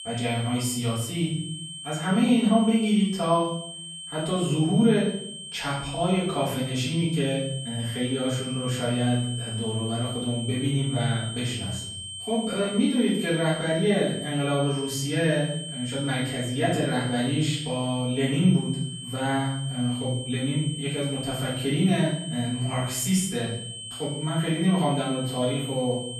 و جریانهای سیاسی از همه اینها بگیرید تا حتی ظهور چپهای کافنشینی که خیلی آشون رو شاید دوروور خودمون ببینیم و بشناسیم خب میدونید که رهبری انقلاب روسیه شاید مرکزیت رهبریش با لنین بود و خب لنین یکی از متفکرین مارکسیسته خب من خیلی نمیخوام در مورد تاریخ و